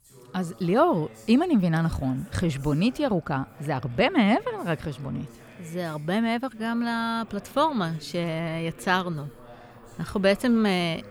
אז ליאור, אם אני מבינה נכון, חשבונית ירוקה זה הרבה מעבר לרק חשבונית. זה הרבה מעבר גם לפלטפורמה שיצרנו. אנחנו בעצם